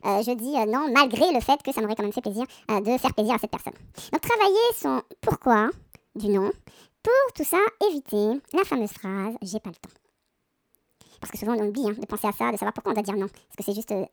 je dis non malgré le fait que ça m'aurait quand même fait plaisir euh, de faire plaisir à cette personne. Donc, travailler son pourquoi du non pour tout ça, éviter la fameuse phrase ⁇ J'ai pas le temps ⁇ Parce que souvent, on oublie hein, de penser à ça, de savoir pourquoi on doit dire non. Est-ce que c'est juste